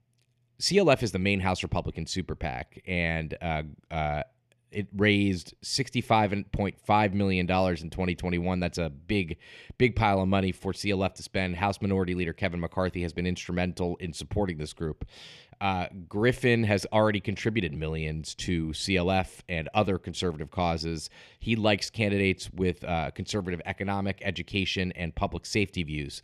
CLF is the main House Republican super PAC, and uh, uh, it raised $65.5 million in 2021. That's a big, big pile of money for CLF to spend. House Minority Leader Kevin McCarthy has been instrumental in supporting this group. Uh, Griffin has already contributed millions to CLF and other conservative causes. He likes candidates with uh, conservative economic, education, and public safety views.